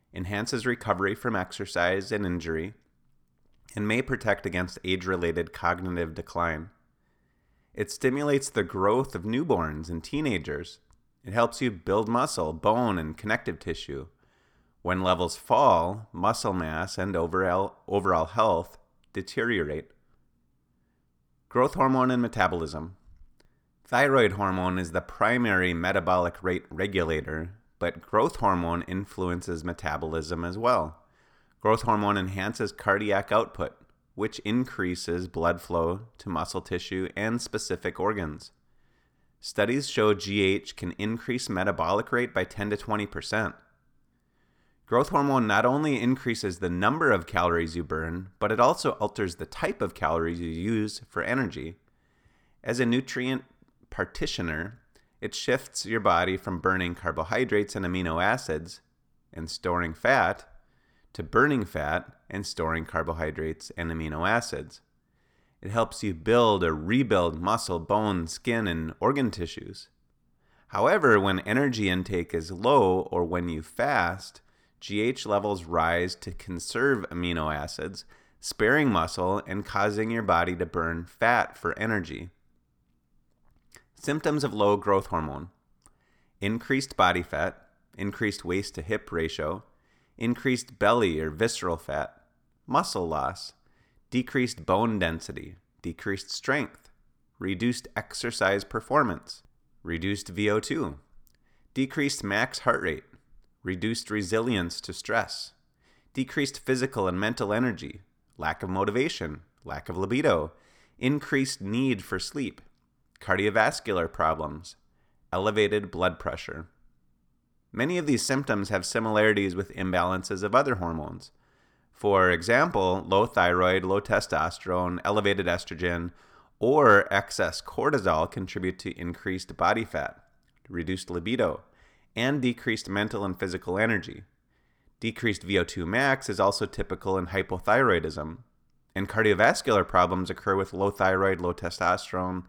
enhances recovery from exercise and injury, and may protect against age related cognitive decline. It stimulates the growth of newborns and teenagers. It helps you build muscle, bone, and connective tissue. When levels fall, muscle mass and overall, overall health deteriorate. Growth hormone and metabolism. Thyroid hormone is the primary metabolic rate regulator, but growth hormone influences metabolism as well. Growth hormone enhances cardiac output, which increases blood flow to muscle tissue and specific organs. Studies show GH can increase metabolic rate by 10 to 20%. Growth hormone not only increases the number of calories you burn, but it also alters the type of calories you use for energy. As a nutrient partitioner, it shifts your body from burning carbohydrates and amino acids and storing fat to burning fat and storing carbohydrates and amino acids. It helps you build or rebuild muscle, bone, skin, and organ tissues. However, when energy intake is low or when you fast, GH levels rise to conserve amino acids, sparing muscle and causing your body to burn fat for energy. Symptoms of low growth hormone increased body fat, increased waist to hip ratio, increased belly or visceral fat, muscle loss, decreased bone density, decreased strength, reduced exercise performance, reduced VO2, decreased max heart rate. Reduced resilience to stress, decreased physical and mental energy, lack of motivation, lack of libido, increased need for sleep, cardiovascular problems, elevated blood pressure. Many of these symptoms have similarities with imbalances of other hormones. For example, low thyroid, low testosterone, elevated estrogen, or excess cortisol contribute to increased body fat, reduced libido. And decreased mental and physical energy. Decreased VO2 max is also typical in hypothyroidism, and cardiovascular problems occur with low thyroid, low testosterone,